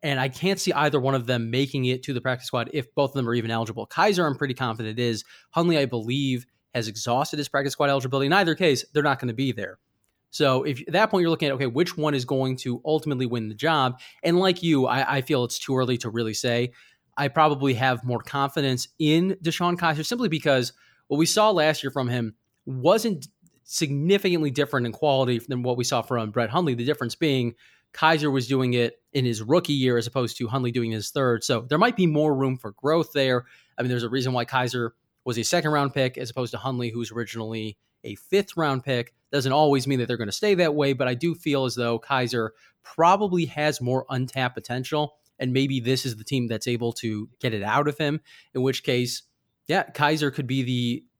And I can't see either one of them making it to the practice squad if both of them are even eligible. Kaiser, I'm pretty confident it is Hundley. I believe has exhausted his practice squad eligibility. In either case, they're not going to be there. So if, at that point, you're looking at okay, which one is going to ultimately win the job? And like you, I, I feel it's too early to really say. I probably have more confidence in Deshaun Kaiser simply because what we saw last year from him wasn't significantly different in quality than what we saw from Brett Hundley. The difference being Kaiser was doing it in his rookie year as opposed to Hundley doing his third. So there might be more room for growth there. I mean, there's a reason why Kaiser was a second round pick as opposed to Hundley, who's originally a fifth round pick. Doesn't always mean that they're going to stay that way, but I do feel as though Kaiser probably has more untapped potential. And maybe this is the team that's able to get it out of him, in which case, yeah, Kaiser could be the